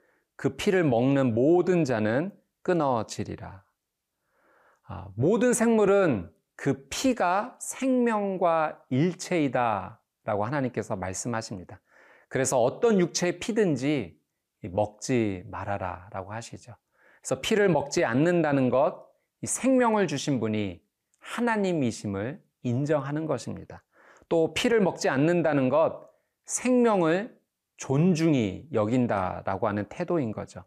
피를 먹는 모든 자는 끊어지리라. 모든 생물은 그 피가 생명과 일체이다 라고 하나님께서 말씀하십니다. 그래서 어떤 육체의 피든지 먹지 말아라라고 하시죠. 그래서 피를 먹지 않는다는 것 생명을 주신 분이 하나님이심을 인정하는 것입니다. 또 피를 먹지 않는다는 것 생명을 존중이 여긴다라고 하는 태도인 거죠.